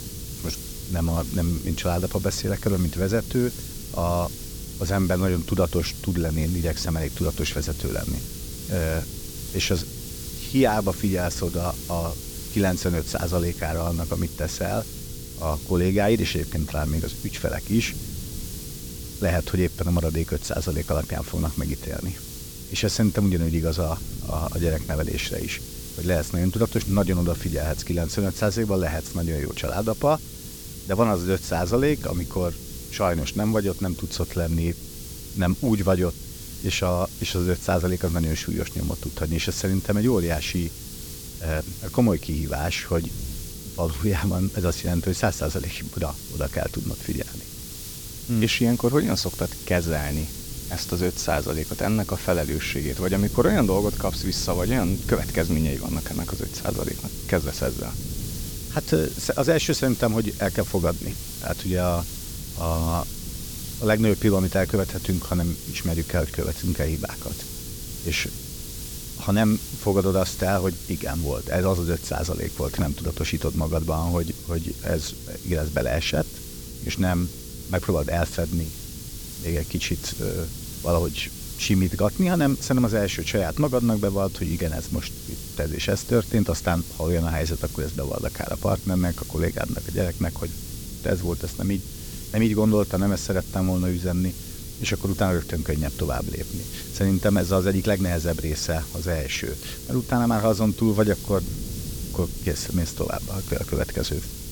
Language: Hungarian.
most nem, a, nem mint családapa beszélek erről, mint vezető, a, az ember nagyon tudatos tud lenni, én igyekszem elég tudatos vezető lenni. E, és az hiába figyelsz oda a 95%-ára annak, amit teszel, a kollégáid és egyébként rá még az ügyfelek is, lehet, hogy éppen a maradék 5% alapján fognak megítélni. És ez szerintem ugyanúgy igaz a, a, a gyereknevelésre is, hogy lehetsz nagyon tudatos, nagyon odafigyelhetsz, 95%-ban lehetsz nagyon jó családapa, de van az az 5%, amikor sajnos nem vagy nem tudsz ott lenni, nem úgy vagy ott, és, és az 5% az nagyon súlyos nyomat tudhatni. És ez szerintem egy óriási, komoly kihívás, hogy valójában ez azt jelenti, hogy száz százalékig oda, oda kell tudnod figyelni. Hmm. És ilyenkor hogyan szoktad kezelni ezt az 5 százalékot, ennek a felelősségét? Vagy amikor olyan dolgot kapsz vissza, vagy olyan következményei vannak ennek az 5 százaléknak, kezdesz ezzel? Hát az első szerintem, hogy el kell fogadni. Tehát ugye a, a, a legnagyobb piba, amit elkövethetünk, hanem ismerjük el, hogy követünk el hibákat. És ha nem fogadod azt el, hogy igen volt, ez az az százalék volt, ha nem tudatosítod magadban, hogy, hogy, ez igen, ez beleesett, és nem megpróbálod elszedni, még egy kicsit ö, valahogy simítgatni, hanem szerintem az első hogy saját magadnak volt, hogy igen, ez most most ez és ez történt, aztán ha olyan a helyzet, akkor ez bevallt akár a partnernek, a kollégádnak, a gyereknek, hogy most ez volt, ezt nem így, nem így gondolta, nem ezt szerettem volna üzenni, és akkor utána rögtön könnyebb tovább lépni. Szerintem ez az egyik legnehezebb része, az első. Mert utána már ha azon túl vagy, akkor, akkor kész, mész tovább a következő